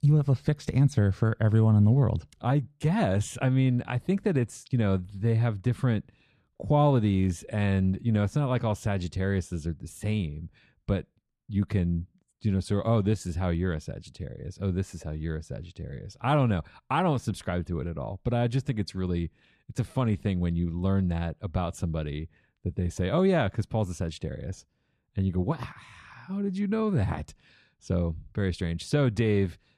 you have a fixed answer for everyone in the world. I guess. I mean, I think that it's you know they have different. Qualities, and you know, it's not like all Sagittarius's are the same. But you can, you know, sort of. Oh, this is how you're a Sagittarius. Oh, this is how you're a Sagittarius. I don't know. I don't subscribe to it at all. But I just think it's really, it's a funny thing when you learn that about somebody that they say, "Oh, yeah," because Paul's a Sagittarius, and you go, "Wow, how did you know that?" So very strange. So, Dave,